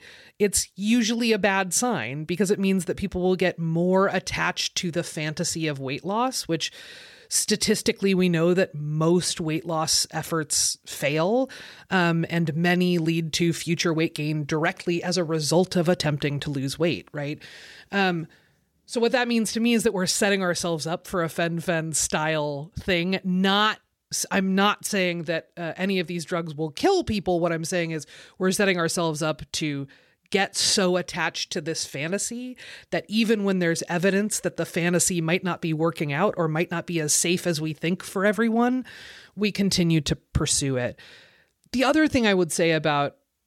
it's usually a bad sign because it means that people will get more attached to the fantasy of weight loss, which statistically we know that most weight loss efforts fail um, and many lead to future weight gain directly as a result of attempting to lose weight, right? Um, so, what that means to me is that we're setting ourselves up for a Fen Fen style thing, not I'm not saying that uh, any of these drugs will kill people what I'm saying is we're setting ourselves up to get so attached to this fantasy that even when there's evidence that the fantasy might not be working out or might not be as safe as we think for everyone we continue to pursue it the other thing I would say about